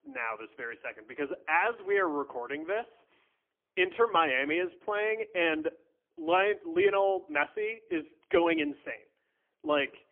now, this very second, because as we are recording this, Inter Miami is playing and Lion- Lionel Messi is going insane. Like